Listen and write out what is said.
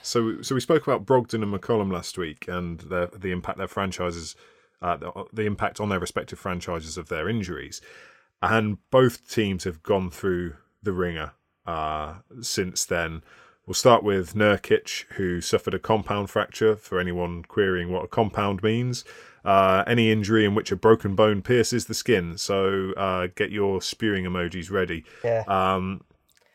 So so we spoke about Brogdon and McCollum last week and the the impact their franchises, uh, the, the impact on their respective franchises of their injuries, and both teams have gone through the ringer uh since then. We'll start with Nurkic, who suffered a compound fracture, for anyone querying what a compound means. Uh any injury in which a broken bone pierces the skin. So uh get your spewing emojis ready. Yeah. Um